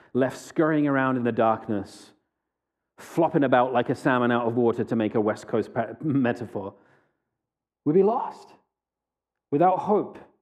left scurrying around in the darkness, flopping about like a salmon out of water to make a West Coast metaphor. We'd be lost without hope